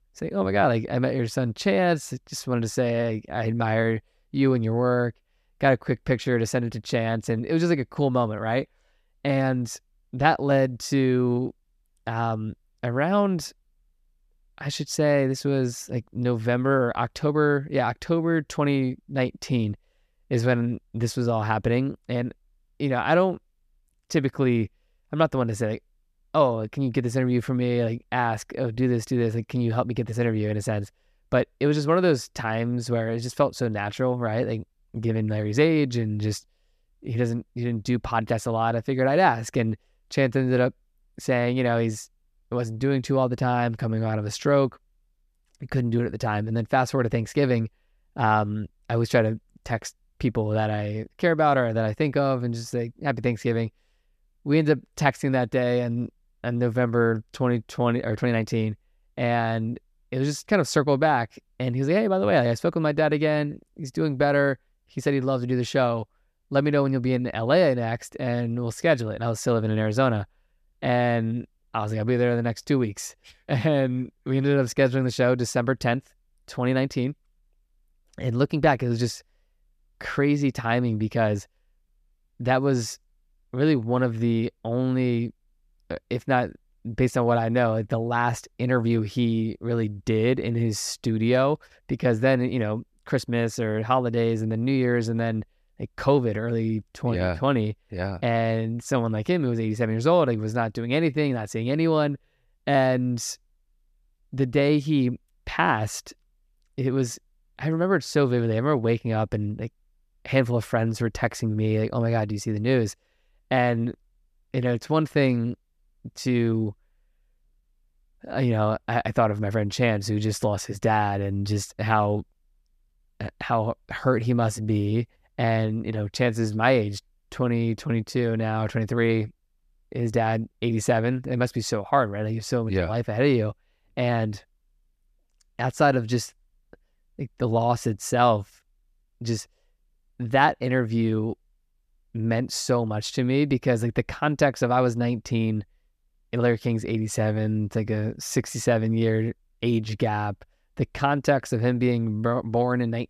saying, "Oh my god, like, I met your son Chance. I just wanted to say I, I admire you and your work. Got a quick picture to send it to Chance, and it was just like a cool moment, right? And that led to, um. Around, I should say, this was like November or October. Yeah, October 2019 is when this was all happening. And, you know, I don't typically, I'm not the one to say, like, oh, can you get this interview for me? Like, ask, oh, do this, do this. Like, can you help me get this interview in a sense? But it was just one of those times where it just felt so natural, right? Like, given Larry's age and just he doesn't, he didn't do podcasts a lot. I figured I'd ask. And Chance ended up saying, you know, he's, I wasn't doing too all the time, coming out of a stroke. I couldn't do it at the time. And then, fast forward to Thanksgiving, um, I always try to text people that I care about or that I think of and just say, Happy Thanksgiving. We ended up texting that day in, in November 2020 or 2019. And it was just kind of circled back. And he was like, Hey, by the way, I spoke with my dad again. He's doing better. He said he'd love to do the show. Let me know when you'll be in LA next and we'll schedule it. And I was still living in Arizona. And I was like, I'll be there in the next two weeks. And we ended up scheduling the show December 10th, 2019. And looking back, it was just crazy timing because that was really one of the only, if not based on what I know, like the last interview he really did in his studio. Because then, you know, Christmas or holidays and then New Year's and then. Like COVID early 2020. Yeah. Yeah. And someone like him who was 87 years old, he like, was not doing anything, not seeing anyone. And the day he passed, it was, I remember it so vividly. I remember waking up and like a handful of friends were texting me, like, oh my God, do you see the news? And, you know, it's one thing to, uh, you know, I, I thought of my friend Chance who just lost his dad and just how, how hurt he must be. And you know, chances, my age, 20, 22 now, twenty-three. is dad, eighty-seven. It must be so hard, right? You have so much yeah. life ahead of you. And outside of just like the loss itself, just that interview meant so much to me because, like, the context of I was nineteen, Larry King's eighty-seven. It's like a sixty-seven year age gap. The context of him being born in